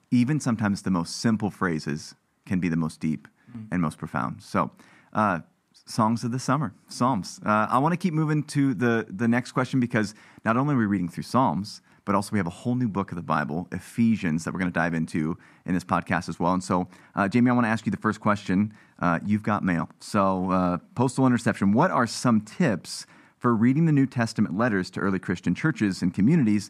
even sometimes the most simple phrases can be the most deep mm-hmm. and most profound so uh, songs of the summer psalms uh, i want to keep moving to the the next question because not only are we reading through psalms but also, we have a whole new book of the Bible, Ephesians, that we're going to dive into in this podcast as well. And so, uh, Jamie, I want to ask you the first question. Uh, you've got mail. So, uh, postal interception what are some tips for reading the New Testament letters to early Christian churches and communities?